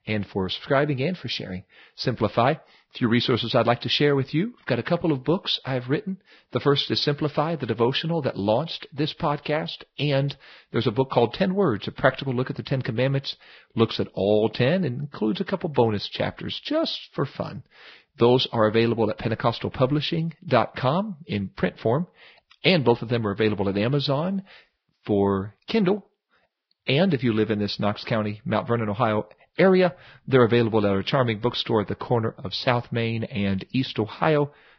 And for subscribing and for sharing. Simplify. A few resources I'd like to share with you. I've got a couple of books I've written. The first is Simplify, the devotional that launched this podcast. And there's a book called Ten Words, a practical look at the Ten Commandments, looks at all ten and includes a couple bonus chapters just for fun. Those are available at Pentecostal in print form, and both of them are available at Amazon for Kindle. And if you live in this Knox County, Mount Vernon, Ohio, Area. They're available at a charming bookstore at the corner of South Main and East Ohio. The